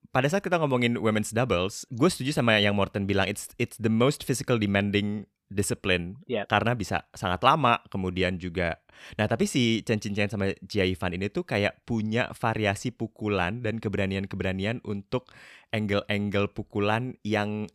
Pada saat kita ngomongin women's doubles, gue setuju sama yang Morten bilang it's it's the most physical demanding discipline yeah. karena bisa sangat lama kemudian juga. Nah tapi si Chen Chen Chen sama Jia Ivan ini tuh kayak punya variasi pukulan dan keberanian keberanian untuk angle-angle pukulan yang